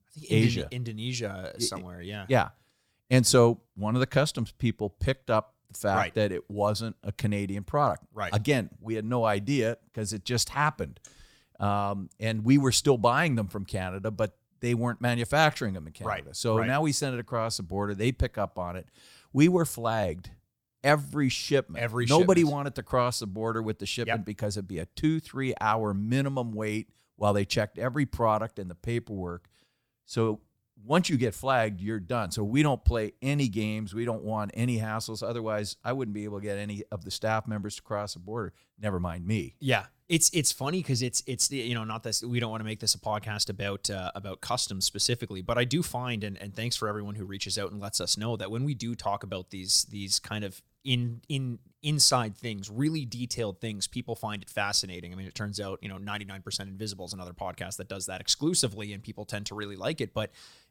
I think Indo- Asia, Indonesia, somewhere. Yeah. Yeah. And so one of the customs people picked up the fact right. that it wasn't a Canadian product. Right. Again, we had no idea because it just happened. Um, and we were still buying them from Canada, but they weren't manufacturing them in Canada. Right. So right. now we send it across the border. They pick up on it. We were flagged. Every shipment. Every Nobody shipment. wanted to cross the border with the shipment yep. because it'd be a two, three hour minimum wait while they checked every product and the paperwork. So once you get flagged, you're done. So we don't play any games. We don't want any hassles. Otherwise, I wouldn't be able to get any of the staff members to cross the border. Never mind me. Yeah. It's it's funny because it's it's you know not that we don't want to make this a podcast about uh, about customs specifically, but I do find and and thanks for everyone who reaches out and lets us know that when we do talk about these these kind of in in inside things, really detailed things, people find it fascinating. I mean, it turns out you know ninety nine percent invisible is another podcast that does that exclusively, and people tend to really like it. But